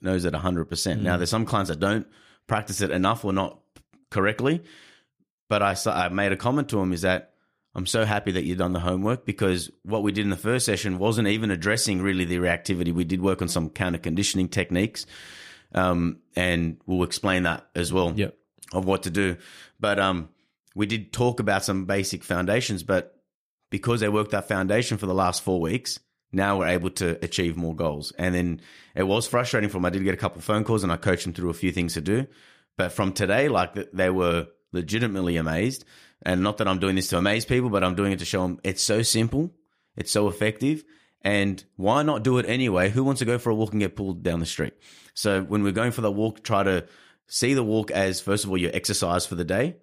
knows it a hundred percent. Now there's some clients that don't practice it enough or not correctly. But I I made a comment to him is that I'm so happy that you've done the homework because what we did in the first session wasn't even addressing really the reactivity. We did work on some counter conditioning techniques. Um and we'll explain that as well. Yep. Of what to do. But, um, we did talk about some basic foundations, but because they worked that foundation for the last four weeks, now we're able to achieve more goals. And then it was frustrating for them. I did get a couple of phone calls and I coached them through a few things to do. But from today, like they were legitimately amazed. And not that I'm doing this to amaze people, but I'm doing it to show them it's so simple. It's so effective. And why not do it anyway? Who wants to go for a walk and get pulled down the street? So when we're going for the walk, try to, See the walk as first of all your exercise for the day.